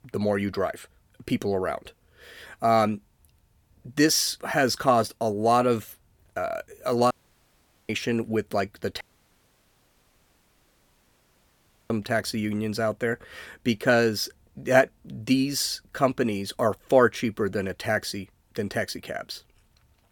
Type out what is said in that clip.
the more you drive people around um, this has caused a lot of uh, a lot consternation with like the taxi some taxi unions out there because that these companies are far cheaper than a taxi than taxi cabs